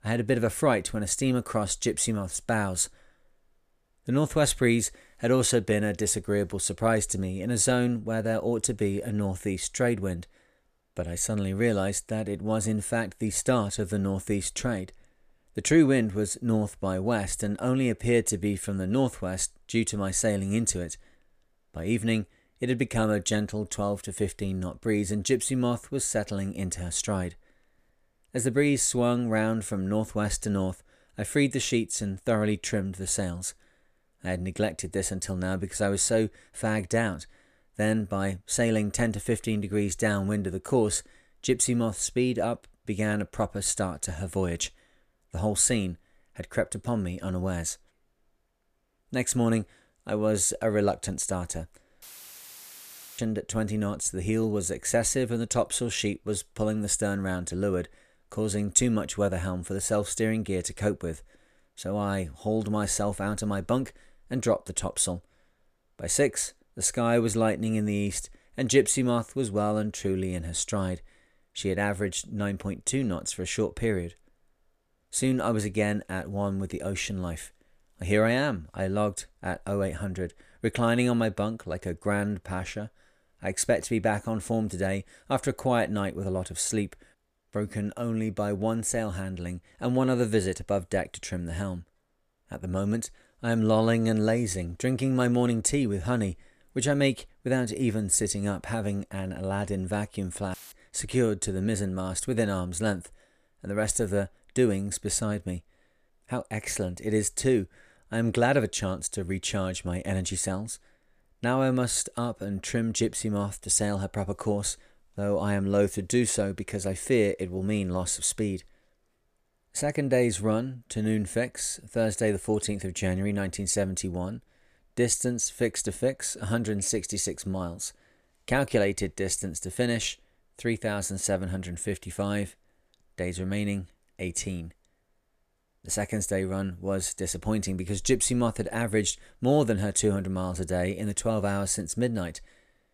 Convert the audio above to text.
I had a bit of a fright when a steamer crossed Gypsy Moth's bows. The northwest breeze had also been a disagreeable surprise to me in a zone where there ought to be a north trade wind, but I suddenly realized that it was in fact the start of the north trade. The true wind was north by west and only appeared to be from the northwest due to my sailing into it. By evening it had become a gentle twelve to fifteen knot breeze, and Gypsy Moth was settling into her stride. As the breeze swung round from northwest to north, I freed the sheets and thoroughly trimmed the sails. I had neglected this until now because I was so fagged out. Then, by sailing ten to fifteen degrees downwind of the course, Gypsy Moth's speed up began a proper start to her voyage. The whole scene had crept upon me unawares. Next morning I was a reluctant starter, freshened at twenty knots, the heel was excessive, and the topsail sheet was pulling the stern round to leeward, causing too much weather helm for the self-steering gear to cope with, so I hauled myself out of my bunk and dropped the topsail. By six the sky was lightning in the east, and Gypsy Moth was well and truly in her stride. She had averaged 9.2 knots for a short period. Soon I was again at one with the ocean life. Here I am, I logged at 0800, reclining on my bunk like a grand pasha. I expect to be back on form today, after a quiet night with a lot of sleep, broken only by one sail handling and one other visit above deck to trim the helm. At the moment, I am lolling and lazing, drinking my morning tea with honey, which I make without even sitting up, having an Aladdin vacuum flask secured to the mizzenmast within arm's length, and the rest of the Doings beside me. How excellent it is, too. I am glad of a chance to recharge my energy cells. Now I must up and trim Gypsy Moth to sail her proper course, though I am loath to do so because I fear it will mean loss of speed. Second day's run to noon fix, Thursday, the 14th of January 1971. Distance fixed to fix, 166 miles. Calculated distance to finish, 3,755. Days remaining, 18 The second day run was disappointing because Gypsy Moth had averaged more than her 200 miles a day in the 12 hours since midnight.